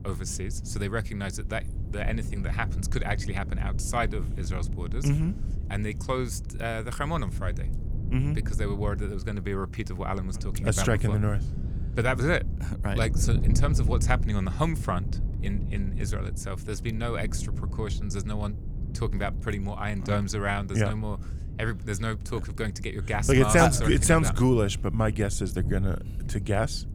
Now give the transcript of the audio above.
overseas. So they recognize that that, that anything that happens could actually happen outside of Israel's borders, mm-hmm. and they closed uh, the Kremon on Friday mm-hmm. because they were worried that there was going to be a repeat of what Alan was talking a about. A strike before. in the north. But that was it. Right. Like, so in terms of what's happening on the home front in, in Israel itself, there's been no extra precautions. There's no one talking about putting more iron right. domes around. There's yeah. no more, every, there's no talk yeah. of going to get your gas. Like, it sounds, it sounds like ghoulish, but my guess is they're going to, to guess,